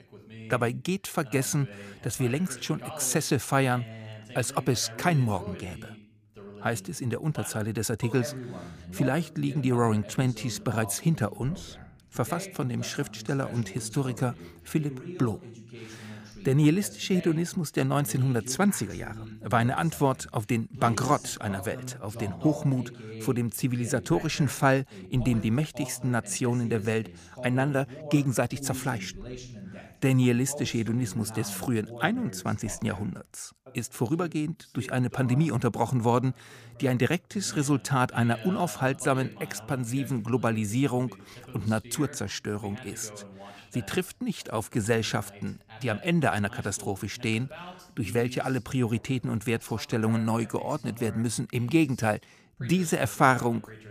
Dabei geht vergessen, dass wir längst schon Exzesse feiern, als ob es kein Morgen gäbe. Heißt es in der Unterzeile des Artikels »Vielleicht liegen die Roaring Twenties bereits hinter uns«, verfasst von dem Schriftsteller und Historiker Philipp Blom. Der nihilistische Hedonismus der 1920er Jahre war eine Antwort auf den Bankrott einer Welt, auf den Hochmut vor dem zivilisatorischen Fall, in dem die mächtigsten Nationen der Welt einander gegenseitig zerfleischten. Der nihilistische Hedonismus des frühen 21. Jahrhunderts ist vorübergehend durch eine Pandemie unterbrochen worden, die ein direktes Resultat einer unaufhaltsamen, expansiven Globalisierung und Naturzerstörung ist. Sie trifft nicht auf Gesellschaften, die am Ende einer Katastrophe stehen, durch welche alle Prioritäten und Wertvorstellungen neu geordnet werden müssen, im Gegenteil, diese Erfahrung